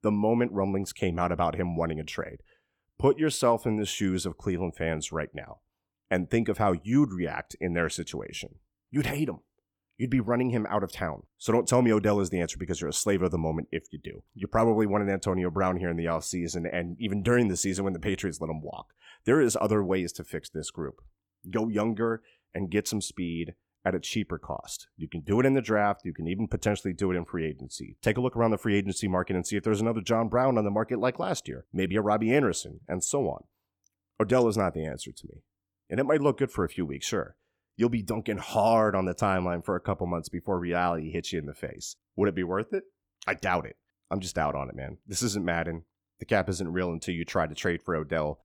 the moment rumblings came out about him wanting a trade. Put yourself in the shoes of Cleveland fans right now and think of how you'd react in their situation. You'd hate them. You'd be running him out of town. So don't tell me Odell is the answer because you're a slave of the moment if you do. You probably wanted Antonio Brown here in the offseason and even during the season when the Patriots let him walk. There is other ways to fix this group. Go younger and get some speed at a cheaper cost. You can do it in the draft. You can even potentially do it in free agency. Take a look around the free agency market and see if there's another John Brown on the market like last year. Maybe a Robbie Anderson and so on. Odell is not the answer to me. And it might look good for a few weeks, sure. You'll be dunking hard on the timeline for a couple months before reality hits you in the face. Would it be worth it? I doubt it. I'm just out on it, man. This isn't Madden. The cap isn't real until you try to trade for Odell,